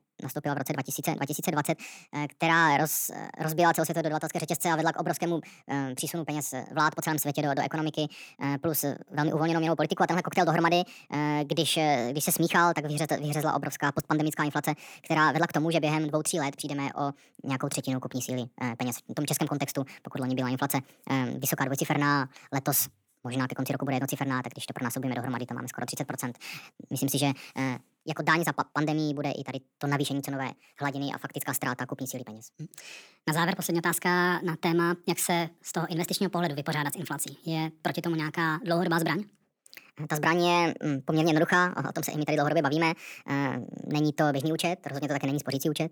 Nastoupila v roce 2000, 2020, která roz, rozbila celosvětové dodavatelské řetězce a vedla k obrovskému e, přísunu peněz vlád po celém světě do, do ekonomiky, e, plus velmi uvolněnou měnovou politiku. A tenhle koktejl dohromady, e, když, e, když se smíchal, tak vyhřez, vyhřezla obrovská postpandemická inflace, která vedla k tomu, že během dvou, tří let přijdeme o nějakou třetinu kupní síly peněz. V tom českém kontextu, pokud loni byla inflace, vysoká dvojciferná, letos možná ke konci roku bude jednociferná, tak když to pronásobíme dohromady, to máme skoro 30 Myslím si, že jako dáň za pandemii bude i tady to navýšení cenové hladiny a faktická ztráta kupní síly peněz. Na závěr poslední otázka na téma, jak se z toho investičního pohledu vypořádat s inflací. Je proti tomu nějaká dlouhodobá zbraň? Ta zbraň je poměrně jednoduchá, o tom se i my tady dlouhodobě bavíme. Není to běžný účet, rozhodně to také není spořící účet.